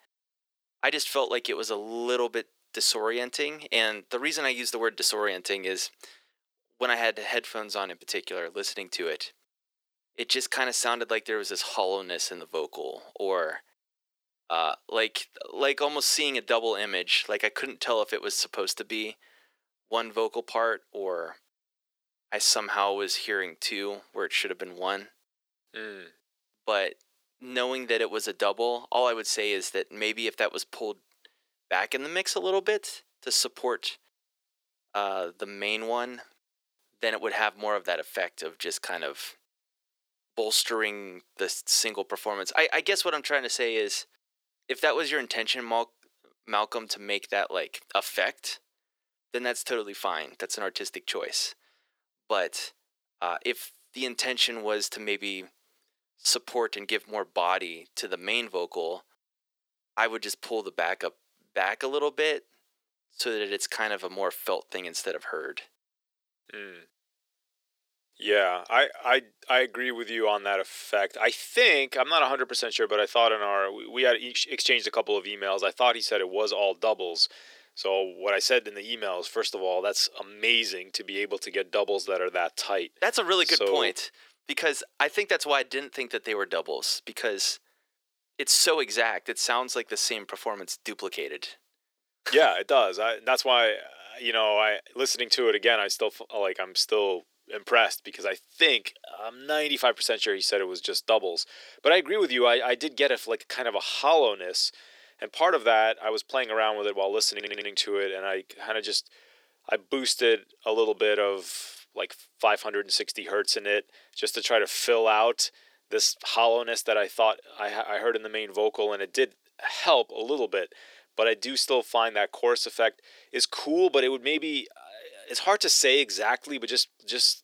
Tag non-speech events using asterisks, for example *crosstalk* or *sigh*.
I just felt like it was a little bit disorienting. And the reason I use the word disorienting is. When I had the headphones on, in particular, listening to it, it just kind of sounded like there was this hollowness in the vocal, or uh, like like almost seeing a double image. Like I couldn't tell if it was supposed to be one vocal part, or I somehow was hearing two where it should have been one. Mm. But knowing that it was a double, all I would say is that maybe if that was pulled back in the mix a little bit to support uh, the main one. Then it would have more of that effect of just kind of bolstering the single performance. I, I guess what I'm trying to say is if that was your intention, Mal- Malcolm, to make that like effect, then that's totally fine. That's an artistic choice. But uh, if the intention was to maybe support and give more body to the main vocal, I would just pull the backup back a little bit so that it's kind of a more felt thing instead of heard. Mm. Yeah, I, I I, agree with you on that effect. I think, I'm not 100% sure, but I thought in our, we, we had each ex- exchanged a couple of emails. I thought he said it was all doubles. So what I said in the emails, first of all, that's amazing to be able to get doubles that are that tight. That's a really good so, point because I think that's why I didn't think that they were doubles because it's so exact. It sounds like the same performance duplicated. Yeah, *laughs* it does. I. That's why. You know, I listening to it again. I still like. I'm still impressed because I think I'm 95% sure he said it was just doubles. But I agree with you. I I did get a, like kind of a hollowness, and part of that I was playing around with it while listening to it, and I kind of just I boosted a little bit of like 560 hertz in it just to try to fill out this hollowness that I thought I I heard in the main vocal, and it did help a little bit. But I do still find that chorus effect is cool. But it would maybe—it's hard to say exactly. But just just